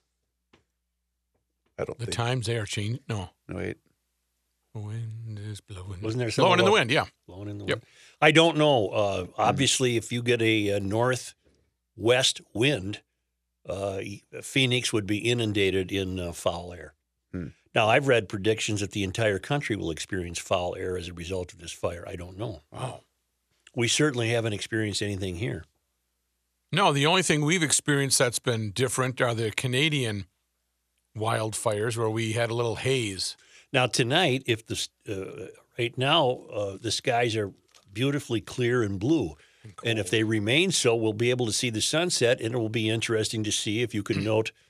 The think. times air change. No. Wait. The wind is blowing. Wasn't there something? Blowing blow- in the wind, yeah. Blowing in the yep. wind. I don't know. Uh, obviously, mm. if you get a, a northwest wind, uh, Phoenix would be inundated in uh, foul air. Mm. Now I've read predictions that the entire country will experience foul air as a result of this fire. I don't know. Wow, oh. we certainly haven't experienced anything here. No, the only thing we've experienced that's been different are the Canadian wildfires where we had a little haze. Now tonight, if the uh, right now uh, the skies are beautifully clear and blue, and, and if they remain so, we'll be able to see the sunset, and it will be interesting to see if you can mm-hmm. note.